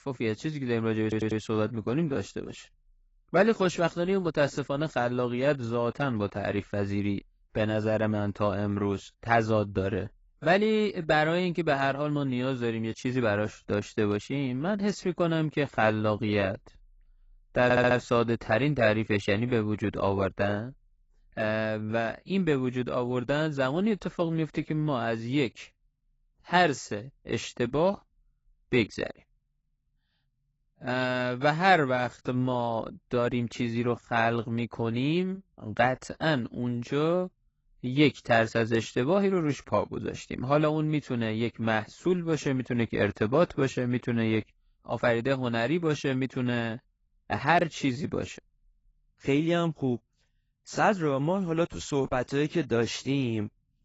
از چیزی که داریم راجع به صحبت میکنیم داشته باشیم ولی خوشبختانه و متاسفانه خلاقیت ذاتاً با تعریف فزیری به نظر من تا امروز تضاد داره ولی برای اینکه به هر حال ما نیاز داریم یه چیزی براش داشته باشیم من حس می کنم که خلاقیت در ساده ترین تعریفش یعنی به وجود آوردن و این به وجود آوردن زمانی اتفاق میفته که ما از یک ترس اشتباه بگذاریم و هر وقت ما داریم چیزی رو خلق میکنیم قطعا اونجا یک ترس از اشتباهی رو روش پا گذاشتیم حالا اون میتونه یک محصول باشه میتونه یک ارتباط باشه میتونه یک آفریده هنری باشه میتونه هر چیزی باشه خیلی هم خوب سز رو ما حالا تو صحبت که داشتیم